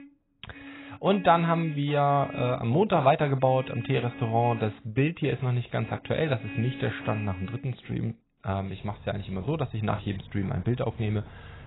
Und dann haben wir äh, am Montag weitergebaut am Tee-Restaurant. Das Bild hier ist noch nicht ganz aktuell. Das ist nicht der Stand nach dem dritten Stream. Ich mache es ja eigentlich immer so, dass ich nach jedem Stream ein Bild aufnehme,